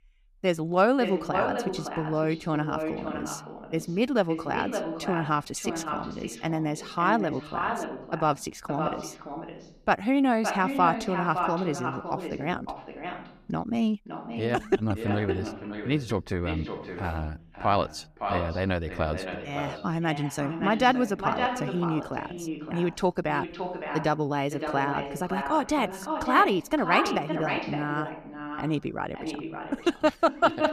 there's low level clouds, which is below two and a half kilometers. There's mid level clouds, two and a half to six kilometers, and then there's high level clouds above six kilometers. But who knows how far two and a half kilometers is off the ground? Not me. Yeah, I'm not familiar with this. You need to talk to um uh, pilots. Yeah, they know their clouds. Yeah, I imagine so. My dad was a pilot, so he knew clouds. And he would talk about the double layers of cloud because I'd be like, oh, dad, it's cloudy. It's going to rain today. He'd be like, nah. And he'd be right every time.